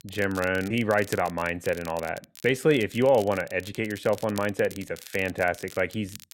Jim Rohn. He writes about mindset and all that. Basically, if you all want to educate yourself on mindset, he's a fantastic, like, he's